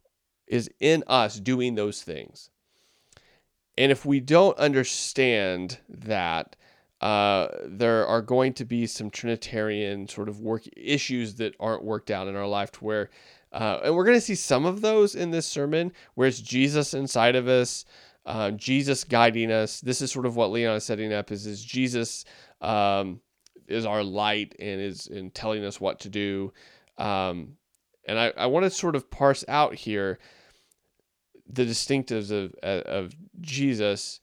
is in us doing those things and if we don't understand that uh, there are going to be some trinitarian sort of work issues that aren't worked out in our life to where uh, and we're going to see some of those in this sermon where it's jesus inside of us uh, jesus guiding us this is sort of what leon is setting up is, is jesus um, is our light and is in telling us what to do um, and I, I want to sort of parse out here the distinctives of, of jesus